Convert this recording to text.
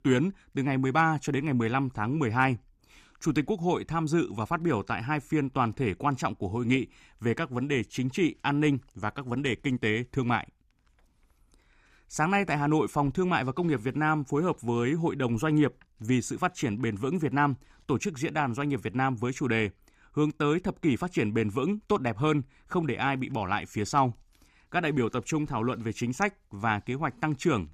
tuyến từ ngày 13 cho đến ngày 15 tháng 12. Chủ tịch Quốc hội tham dự và phát biểu tại hai phiên toàn thể quan trọng của hội nghị về các vấn đề chính trị, an ninh và các vấn đề kinh tế thương mại. Sáng nay tại Hà Nội, Phòng Thương mại và Công nghiệp Việt Nam phối hợp với Hội đồng Doanh nghiệp vì sự phát triển bền vững Việt Nam tổ chức diễn đàn Doanh nghiệp Việt Nam với chủ đề Hướng tới thập kỷ phát triển bền vững tốt đẹp hơn, không để ai bị bỏ lại phía sau. Các đại biểu tập trung thảo luận về chính sách và kế hoạch tăng trưởng,